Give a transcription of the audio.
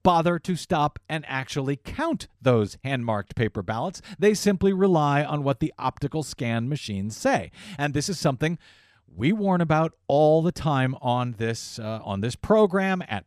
bother to stop and actually count those handmarked paper ballots they simply rely on what the optical scan machines say and this is something we warn about all the time on this uh, on this program at